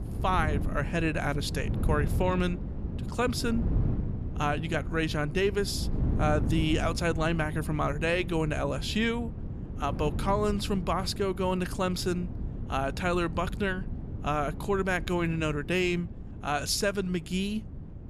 Five are headed out of state: Corey Foreman to Clemson. Uh, you got John Davis, uh, the outside linebacker from Notre Dame, going to LSU. Uh, Bo Collins from Bosco going to Clemson. Uh, Tyler Buckner, uh, quarterback, going to Notre Dame. Uh, Seven McGee,